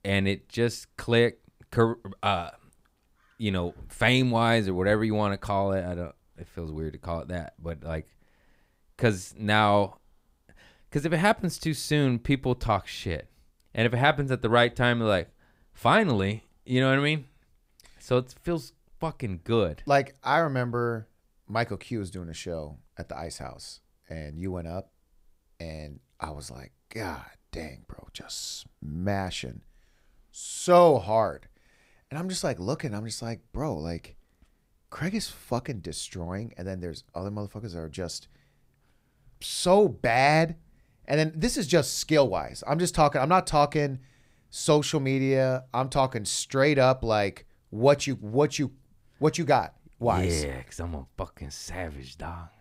And it just clicked. Uh, you know, fame-wise or whatever you want to call it, I don't. It feels weird to call it that, but like, cause now, cause if it happens too soon, people talk shit, and if it happens at the right time, they're like, finally, you know what I mean. So it feels fucking good. Like I remember Michael Q was doing a show at the Ice House, and you went up, and I was like, God dang, bro, just smashing so hard. And I'm just like looking, I'm just like, bro, like Craig is fucking destroying. And then there's other motherfuckers that are just so bad. And then this is just skill wise. I'm just talking. I'm not talking social media. I'm talking straight up like what you what you what you got. wise? Yeah, because I'm a fucking savage, dog.